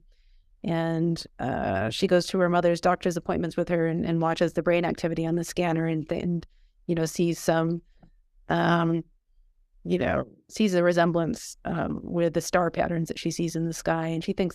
and uh she goes to her mother's doctor's appointments with her and, and watches the brain activity on the scanner and, and you know sees some um you know sees a resemblance um, with the star patterns that she sees in the sky and she